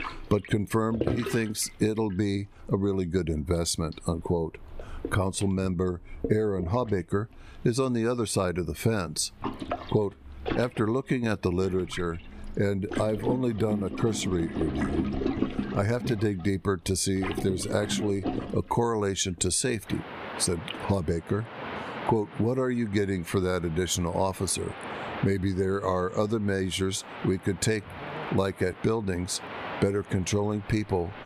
but confirmed he thinks it'll be a really good investment." Unquote. Council member Aaron Hawbaker, is on the other side of the fence. Quote, after looking at the literature, and I've only done a cursory review, I have to dig deeper to see if there's actually a correlation to safety, said Hawbaker. Quote, what are you getting for that additional officer? Maybe there are other measures we could take, like at buildings, better controlling people